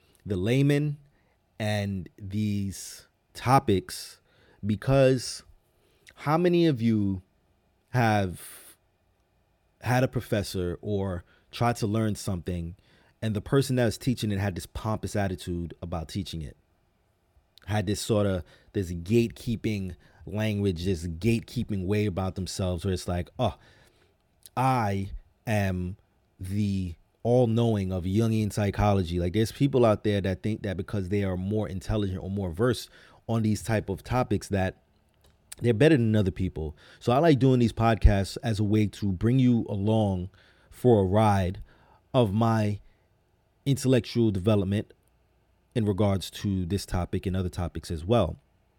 the layman and these topics because how many of you have had a professor or tried to learn something and the person that was teaching it had this pompous attitude about teaching it had this sort of this gatekeeping language this gatekeeping way about themselves where it's like oh i am the all knowing of jungian psychology like there's people out there that think that because they are more intelligent or more versed on these type of topics that they're better than other people. So I like doing these podcasts as a way to bring you along for a ride of my intellectual development in regards to this topic and other topics as well.